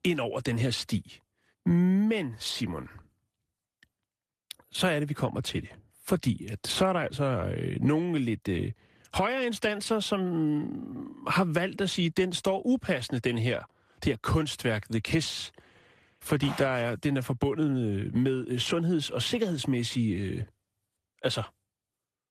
ind over den her sti. Men Simon. Så er det vi kommer til det, fordi at så er der altså øh, nogle lidt øh, højere instanser som har valgt at sige at den står upassende den her det her kunstværk The Kiss fordi der er den er forbundet med sundheds og sikkerhedsmæssige øh, altså